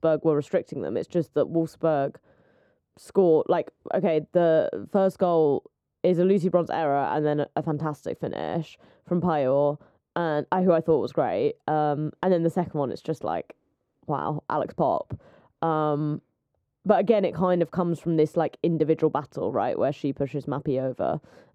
were restricting them it's just that wolfsburg score like okay the first goal is a lucy bronze error and then a fantastic finish from pyor who i thought was great um, and then the second one it's just like wow alex pop um, but again it kind of comes from this like individual battle right where she pushes mappy over